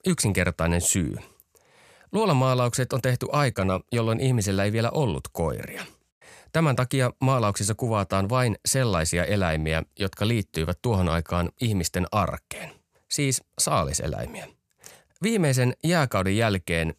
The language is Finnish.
yksinkertainen syy. Luolamaalaukset on tehty aikana, jolloin ihmisellä ei vielä ollut koiria. Tämän takia maalauksissa kuvataan vain sellaisia eläimiä, jotka liittyivät tuohon aikaan ihmisten arkeen. Siis saaliseläimiä. Viimeisen jääkauden jälkeen